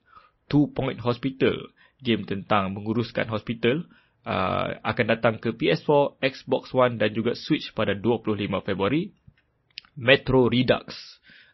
Two Point Hospital... Game tentang menguruskan hospital... Uh, akan datang ke PS4, Xbox One dan juga Switch pada 25 Februari. Metro Redux